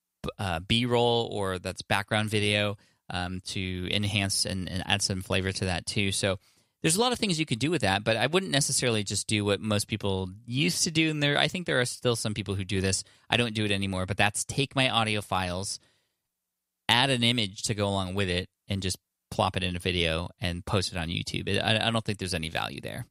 B uh, roll or that's background video um, to enhance and, and add some flavor to that too. So, there's a lot of things you could do with that, but I wouldn't necessarily just do what most people used to do. And there, I think there are still some people who do this. I don't do it anymore. But that's take my audio files, add an image to go along with it, and just plop it in a video and post it on YouTube. I don't think there's any value there.